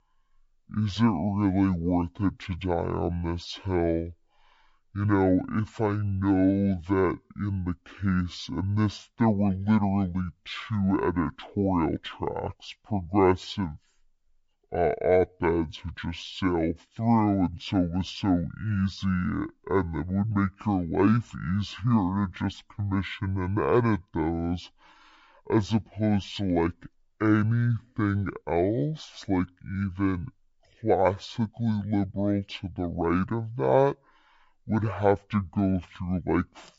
Is it really worth it to die on this hill? You know, if I know that in the case, and this, there were literally two editorial tracks, progressive uh, op eds would just sail through. And so it was so easy and it would make your life easier to just commission and edit those as opposed to like anything else, like even classically liberal to the right of that would have to go through like